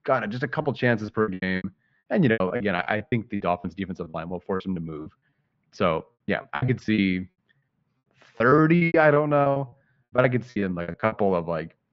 got a, just a couple chances per game and you know again I, I think the dolphins defensive line will force him to move so yeah i could see 30 i don't know but i could see him like a couple of like